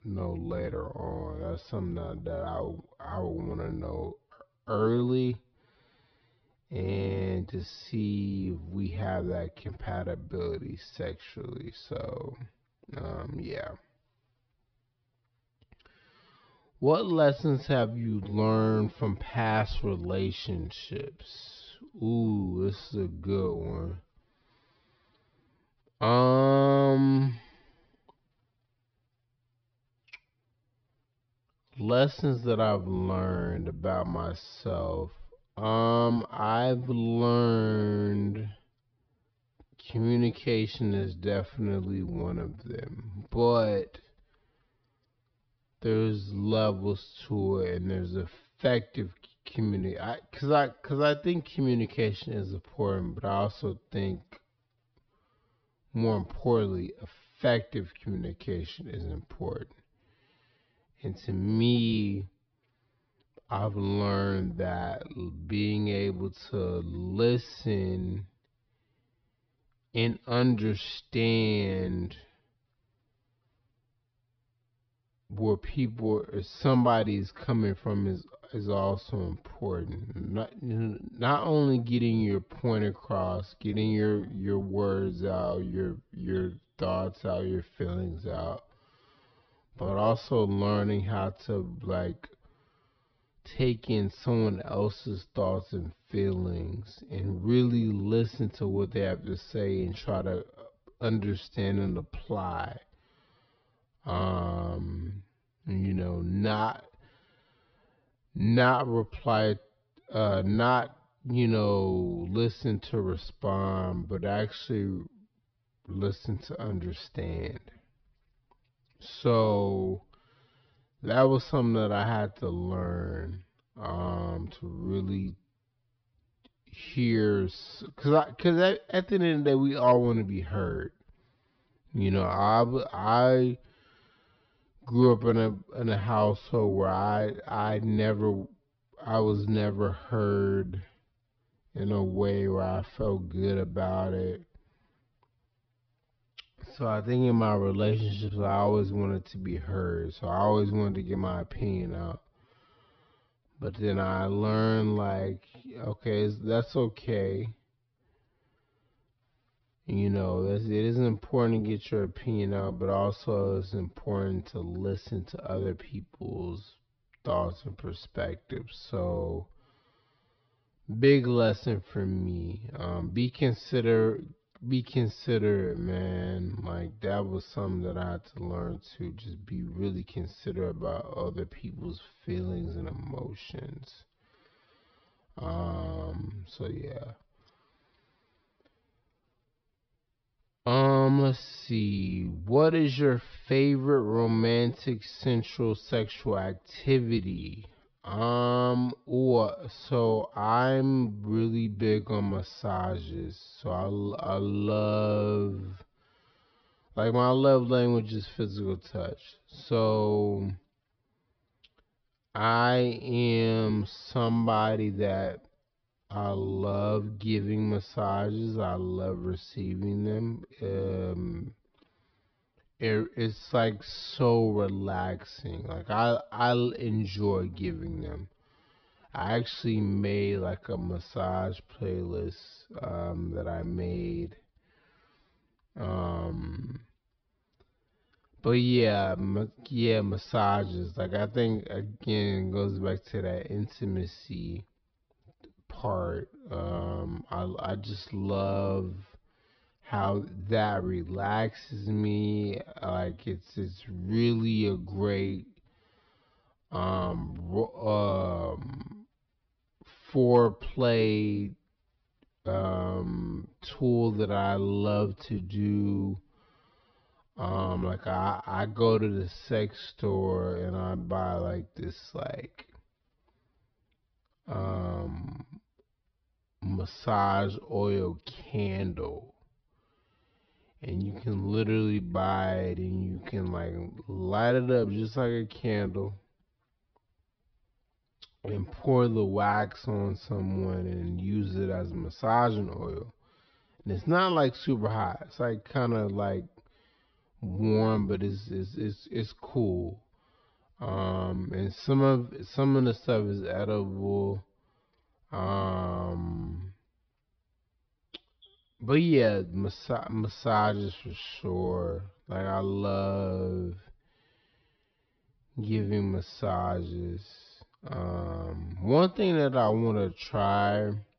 know later on. That's something that, that I, I would want to know early and to see if we have that compatibility sexually. So um yeah. What lessons have you learned from past relationships? Ooh, this is a good one. Um lessons that I've learned about myself. Um I've learned communication is definitely one of them but there's levels to it and there's effective community because I because I, I think communication is important but I also think more importantly effective communication is important. And to me I've learned that being able to listen and understand where people somebody or is coming from is, is also important not, not only getting your point across, getting your, your words out your your thoughts out your feelings out but also learning how to like take in someone else's thoughts and feelings and really listen to what they have to say and try to understand and apply um you know not not reply uh not you know listen to respond but actually listen to understand so that was something that I had to learn um to really hear cuz Cause cuz cause at the end of the day we all want to be heard you know I I grew up in a in a household where I I never I was never heard in a way where I felt good about it, so I think in my relationships I always wanted to be heard. So I always wanted to get my opinion out, but then I learned like, okay, that's okay. You know, it is important to get your opinion out, but also it's important to listen to other people's thoughts and perspectives. So big lesson for me: um be consider, be considerate, man. Like that was something that I had to learn to just be really considerate about other people's feelings and emotions. um So yeah. Um, let's see. What is your favorite romantic central sexual activity? Um, ooh, so I'm really big on massages. So I, I love, like, my love language is physical touch. So I am somebody that I love giving massages, I love receiving them. Um, it, it's like so relaxing. Like, I, I enjoy giving them. I actually made like a massage playlist, um, that I made, um, but yeah, yeah, massages. Like I think again it goes back to that intimacy part. Um I, I just love how that relaxes me. Like it's it's really a great um um foreplay um tool that I love to do. Um like I, I go to the sex store and I buy like this like um massage oil candle. And you can literally buy it and you can like light it up just like a candle and pour the wax on someone and use it as a massaging oil. And it's not like super hot. It's like kind of like warm, but it's it's it's cool. Um and some of some of the stuff is edible. Um but yeah, mas- massages for sure. Like I love giving massages. Um one thing that I want to try